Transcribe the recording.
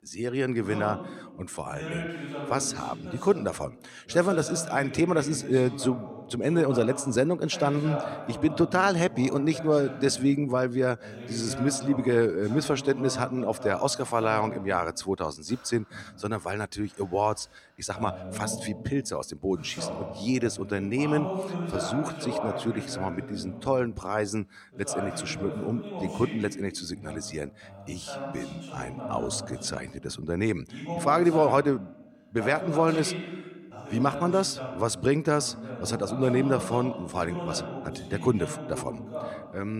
Seriengewinner? Und vor allen Dingen, was haben die Kunden davon? Stefan, das ist ein Thema, das ist äh, zu... Zum Ende unserer letzten Sendung entstanden. Ich bin total happy und nicht nur deswegen, weil wir dieses missliebige Missverständnis hatten auf der Oscarverleihung im Jahre 2017, sondern weil natürlich Awards, ich sage mal, fast wie Pilze aus dem Boden schießen und jedes Unternehmen versucht sich natürlich, ich so mit diesen tollen Preisen letztendlich zu schmücken, um den Kunden letztendlich zu signalisieren: Ich bin ein ausgezeichnetes Unternehmen. Die Frage, die wir heute bewerten wollen, ist wie macht man das? Was bringt das? Was hat das Unternehmen davon und vor allen Dingen was hat der Kunde davon? Ähm,